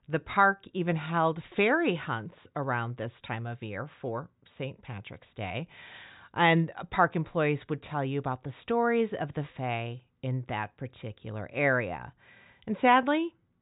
the park even held fairy hunts around this time of year for st patrick's day and park employees would tell you about the stories of the fae in that particular area and sadly